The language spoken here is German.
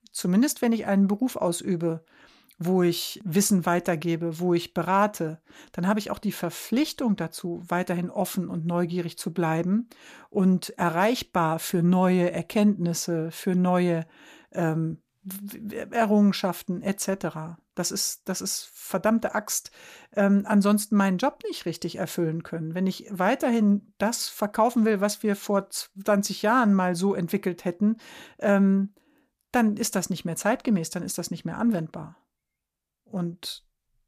zumindest wenn ich einen Beruf ausübe, wo ich Wissen weitergebe, wo ich berate, dann habe ich auch die Verpflichtung dazu, weiterhin offen und neugierig zu bleiben und erreichbar für neue Erkenntnisse, für neue ähm, Errungenschaften etc. Das ist, das ist verdammte Axt. Ähm, ansonsten meinen Job nicht richtig erfüllen können. Wenn ich weiterhin das verkaufen will, was wir vor 20 Jahren mal so entwickelt hätten, ähm, dann ist das nicht mehr zeitgemäß, dann ist das nicht mehr anwendbar. Und